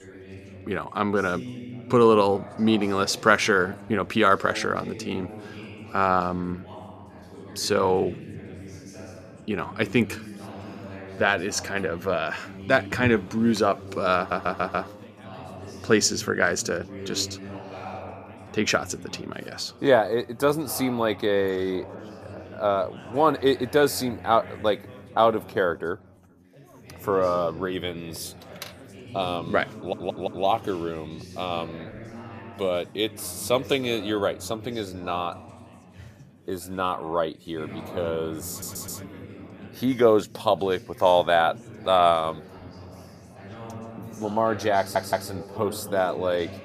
you know i'm going to put a little meaningless pressure you know pr pressure on the team um so you know i think that is kind of uh that kind of brews up uh places for guys to just take shots at the team i guess yeah it, it doesn't seem like a uh one it, it does seem out like out of character for a raven's um right. locker room um but it's something that, you're right something is not is not right here because he goes public with all that um lamar jackson posts that like